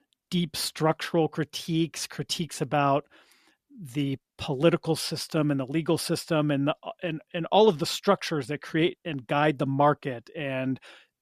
deep structural critiques, critiques about the political system and the legal system and the, and, and all of the structures that create and guide the market and